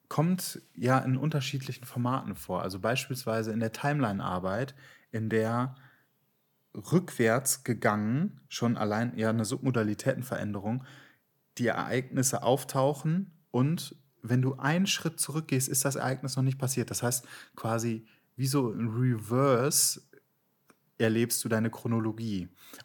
kommt ja in unterschiedlichen Formaten vor, also beispielsweise in der Timeline Arbeit, in der rückwärts gegangen schon allein eher ja, eine Submodalitätenveränderung, die Ereignisse auftauchen und wenn du einen Schritt zurückgehst, ist das Ereignis noch nicht passiert. Das heißt, quasi wie so in Reverse erlebst du deine Chronologie